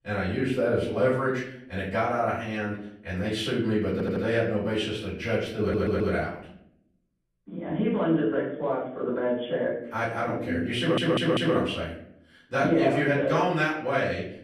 and I used that as leverage, and it got out of hand, and they sued me, but they had no basis. The judge threw it out. Yeah, he blamed his ex wife for the bad check. I, I don't I mean, care. You see what I'm saying. That, yeah, if you had but. gone that way,